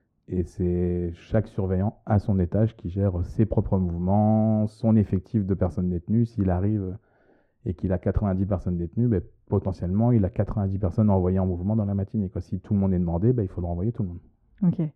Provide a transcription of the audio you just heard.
Et c'est chaque surveillant à son étage qui gère ses propres mouvements, son effectif de personnes détenues, s'il arrive. Et qu'il a 90 personnes détenues, mais bah, potentiellement il a 90 personnes envoyées en mouvement dans la matinée. Et quoi si tout le monde est demandé, ben bah, il faudra envoyer tout le monde. Ok.